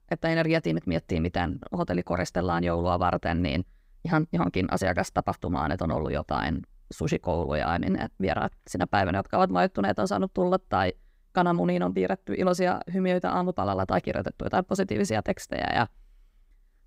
energiatiimit miettii, miten hotelli koristellaan joulua varten, niin ihan johonkin asiakastapahtumaan, että on ollut jotain sushikouluja, niin vieraat sinä päivänä, jotka ovat maittuneet, on saanut tulla, tai muniin on piirretty iloisia hymiöitä aamupalalla tai kirjoitettu jotain positiivisia tekstejä. Ja...